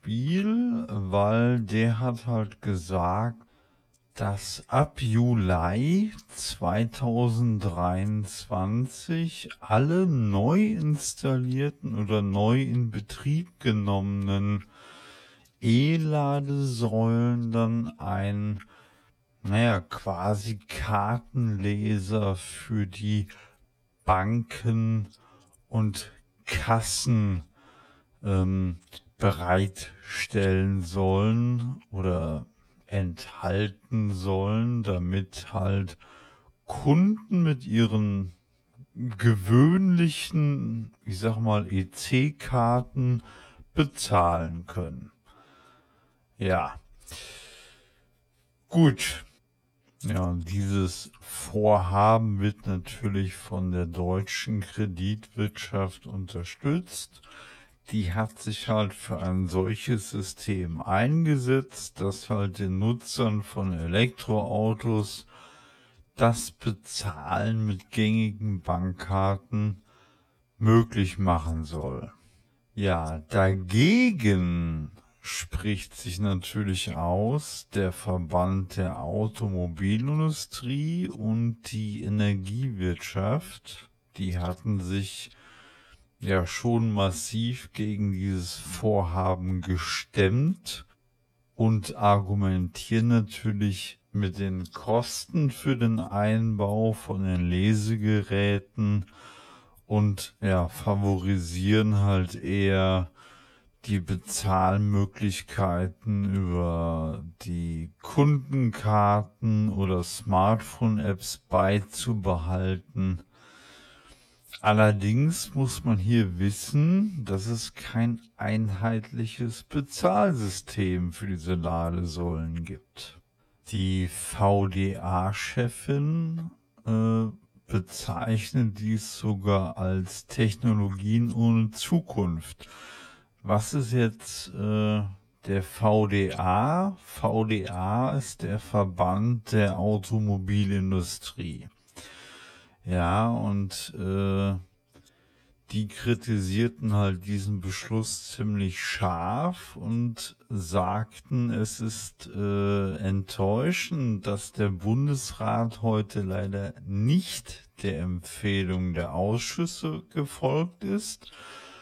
weil der hat halt gesagt, dass ab Juli 2023 alle neu installierten oder neu in Betrieb genommenen E-Ladesäulen dann einen, naja, quasi Kartenleser für die Banken und Kassen ähm, bereitstellen sollen oder enthalten sollen, damit halt Kunden mit ihren gewöhnlichen, ich sag mal, EC-Karten bezahlen können. Ja. Gut. Ja, und dieses Vorhaben wird natürlich von der Deutschen Kreditwirtschaft unterstützt. Die hat sich halt für ein solches System eingesetzt, das halt den Nutzern von Elektroautos das bezahlen mit gängigen Bankkarten möglich machen soll. Ja, dagegen spricht sich natürlich aus der Verband der Automobilindustrie und die Energiewirtschaft, die hatten sich ja schon massiv gegen dieses Vorhaben gestemmt. Und argumentieren natürlich mit den Kosten für den Einbau von den Lesegeräten und ja, favorisieren halt eher die Bezahlmöglichkeiten über die Kundenkarten oder Smartphone-Apps beizubehalten. Allerdings muss man hier wissen, dass es kein einheitliches Bezahlsystem für diese Ladesäulen gibt. Die VDA-Chefin äh, bezeichnet dies sogar als Technologien ohne Zukunft. Was ist jetzt äh, der VDA? VDA ist der Verband der Automobilindustrie. Ja, und äh, die kritisierten halt diesen Beschluss ziemlich scharf und sagten, es ist äh, enttäuschend, dass der Bundesrat heute leider nicht der Empfehlung der Ausschüsse gefolgt ist,